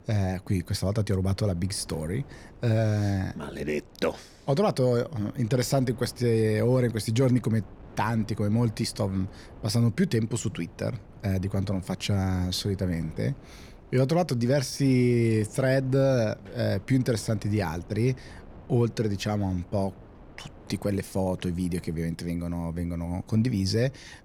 eh, qui questa volta ti ho rubato la big story. Eh, Maledetto. Ho trovato interessante in queste ore, in questi giorni, come tanti, come molti, sto passando più tempo su Twitter eh, di quanto non faccia solitamente. E ho trovato diversi thread eh, più interessanti di altri, oltre a diciamo, un po' tutte quelle foto e video che ovviamente vengono, vengono condivise.